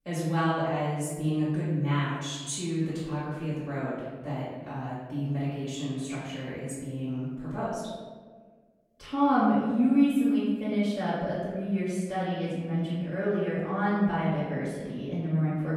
As well as being a good match to the topography of the road that uh, the mitigation structure is being proposed. Tom, you recently finished up a three-year study, as you mentioned earlier, on biodiversity in the Roaring